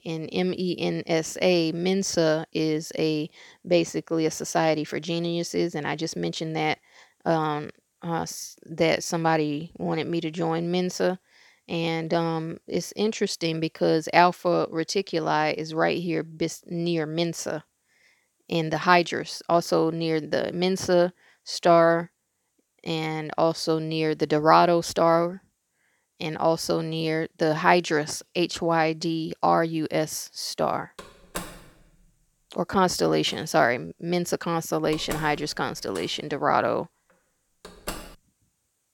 in mensa mensa is a basically a society for geniuses and i just mentioned that um, uh, that somebody wanted me to join mensa and um, it's interesting because alpha reticuli is right here bis- near mensa in the hydrus also near the mensa star and also near the Dorado star, and also near the Hydrus H Y D R U S star or constellation, sorry, Mensa constellation, Hydrus constellation, Dorado.